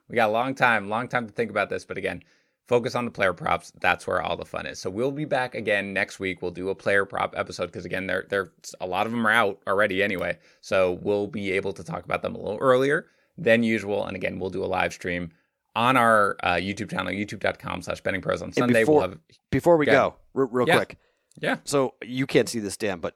we got a long time, long time to think about this. But again. Focus on the player props. That's where all the fun is. So we'll be back again next week. We'll do a player prop episode because again, they're, they're, a lot of them are out already. Anyway, so we'll be able to talk about them a little earlier than usual. And again, we'll do a live stream on our uh, YouTube channel, youtubecom slash Pros On Sunday, and before we'll have, before we yeah, go, real quick, yeah. So you can't see this damn. But